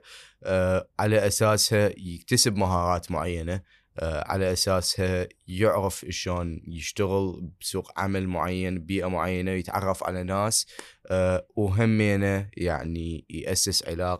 على أساسها يكتسب مهارات معينة على اساسها يعرف شلون يشتغل بسوق عمل معين بيئه معينه يتعرف على ناس وهمينه يعني ياسس